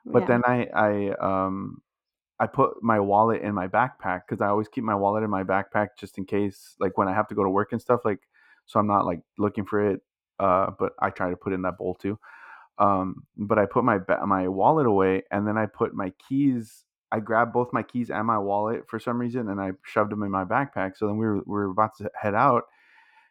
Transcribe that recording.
but yeah. then i i um I put my wallet in my backpack because I always keep my wallet in my backpack just in case, like when I have to go to work and stuff. Like, so I'm not like looking for it. Uh, but I try to put it in that bowl too. Um, but I put my ba- my wallet away and then I put my keys. I grabbed both my keys and my wallet for some reason and I shoved them in my backpack. So then we were we were about to head out,